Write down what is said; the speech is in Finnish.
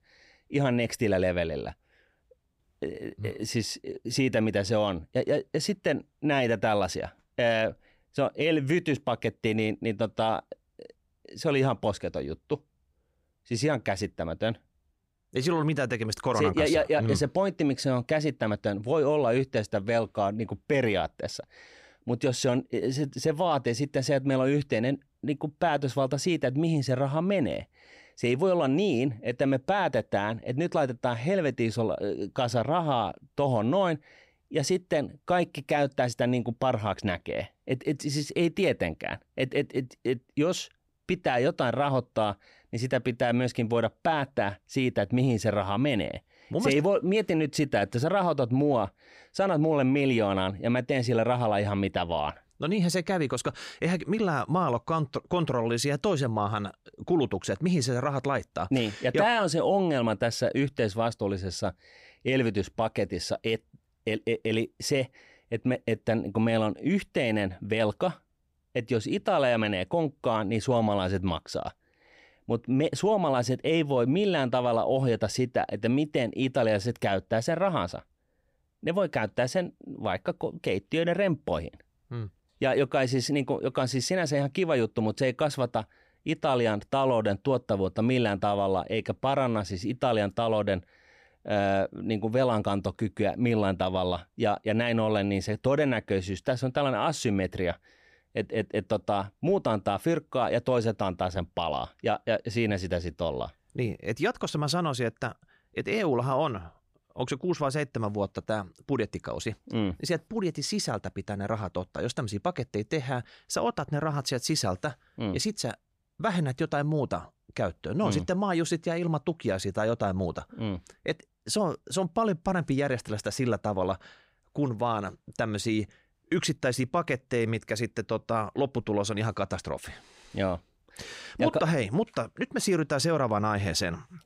ihan nextillä levelillä. Siis siitä, mitä se on. Ja, ja, ja sitten näitä tällaisia se on elvytyspaketti, niin, niin tota, se oli ihan posketon juttu. Siis ihan käsittämätön. Ei sillä ole mitään tekemistä koronan se, kanssa. Ja, ja, mm. ja se pointti, miksi se on käsittämätön, voi olla yhteistä velkaa niin kuin periaatteessa, mutta se, se, se vaatii sitten se, että meillä on yhteinen niin kuin päätösvalta siitä, että mihin se raha menee. Se ei voi olla niin, että me päätetään, että nyt laitetaan helvetin kasa rahaa tohon noin, ja sitten kaikki käyttää sitä niin kuin parhaaksi näkee. Et, et, siis ei tietenkään. Et, et, et, et, jos pitää jotain rahoittaa, niin sitä pitää myöskin voida päättää siitä, että mihin se raha menee. Se mielestä... ei voi Mieti nyt sitä, että sä rahoitat mua, sanat mulle miljoonaan ja mä teen sillä rahalla ihan mitä vaan. No niinhän se kävi, koska eihän millään maalla kont- toisen maahan kulutukset, että mihin se rahat laittaa. Niin, ja, ja, ja tämä on se ongelma tässä yhteisvastuullisessa elvytyspaketissa, että Eli se, että, me, että niin meillä on yhteinen velka, että jos Italia menee konkkaan, niin suomalaiset maksaa. Mutta suomalaiset ei voi millään tavalla ohjata sitä, että miten italialaiset käyttää sen rahansa. Ne voi käyttää sen vaikka keittiöiden rempoihin. Hmm. Ja joka, ei siis, niin kuin, joka on siis sinänsä ihan kiva juttu, mutta se ei kasvata Italian talouden tuottavuutta millään tavalla, eikä paranna siis Italian talouden. Ö, niin kuin velankantokykyä millään tavalla. Ja, ja, näin ollen niin se todennäköisyys, tässä on tällainen asymmetria, että et, et tota, muuta antaa fyrkkaa ja toiset antaa sen palaa. Ja, ja siinä sitä sitten ollaan. Niin, jatkossa mä sanoisin, että et EU on, onko se kuusi vai vuotta tämä budjettikausi, mm. niin sieltä budjetin sisältä pitää ne rahat ottaa. Jos tämmöisiä paketteja tehdään, sä otat ne rahat sieltä mm. sisältä ja sitten sä vähennät jotain muuta käyttöön. No on mm. sitten ja sit ilman tukia tai jotain muuta. Mm. Et se on, se on, paljon parempi järjestellä sitä sillä tavalla kuin vaan tämmöisiä yksittäisiä paketteja, mitkä sitten tota, lopputulos on ihan katastrofi. Joo. Mutta ta- hei, mutta nyt me siirrytään seuraavaan aiheeseen.